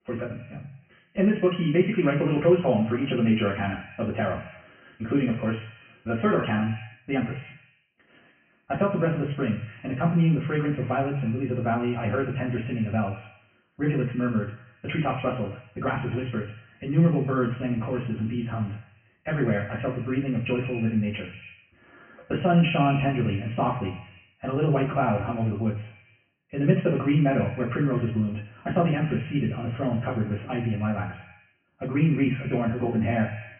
47, yeah. In this book, he basically writes a little prose poem for each of the major arcana of the tarot. Including, of course, the third Arcanum, the Empress. I felt the breath of the spring, and accompanying the fragrance of violets and lilies of the valley, I heard the tender singing of elves. Rivulets murmured, the treetops rustled, the grasses whispered, innumerable birds sang in choruses, and bees hummed. Everywhere I felt the breathing of joyful, living nature. The sun shone tenderly and softly. And a little white cloud hung over the woods. In the midst of a green meadow where primroses bloomed, I saw the Empress seated on a throne covered with ivy and lilacs. A green wreath adorned her golden hair,